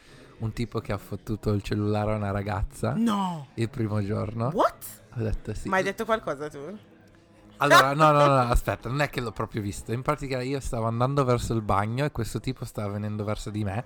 un tipo che ha fottuto il cellulare a una ragazza. No, il primo giorno, what? Ho detto sì. Ma hai detto qualcosa tu? Allora, no, no no no, aspetta, non è che l'ho proprio visto. In pratica io stavo andando verso il bagno e questo tipo stava venendo verso di me.